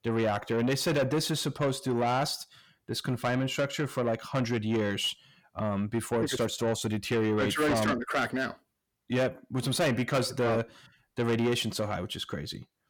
the reactor. And they said that this is supposed to last this confinement structure for like hundred years um, before it starts to also deteriorate. It's already from, starting to crack now. Yep, yeah, which I'm saying because the yeah. The radiation so high, which is crazy.